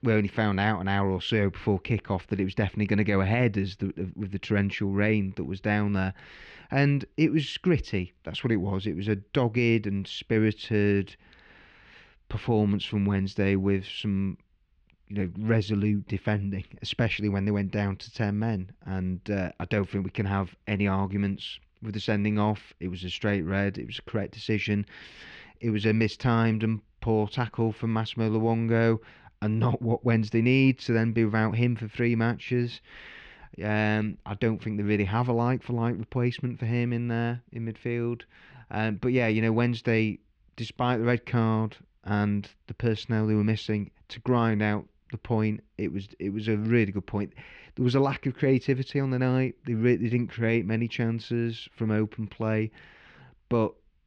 we only found out an hour or so before kick off that it was definitely going to go ahead as the, the, with the torrential rain that was down there, and it was gritty. That's what it was. It was a dogged and spirited performance from Wednesday with some, you know, resolute defending, especially when they went down to ten men. And uh, I don't think we can have any arguments with the sending off. It was a straight red. It was a correct decision. It was a mistimed and poor tackle from Massimo Luongo. And not what Wednesday needs, to then be without him for three matches. Um, I don't think they really have a like for like replacement for him in there in midfield. Um, but yeah, you know Wednesday, despite the red card and the personnel they were missing, to grind out the point. It was it was a really good point. There was a lack of creativity on the night. They really didn't create many chances from open play. But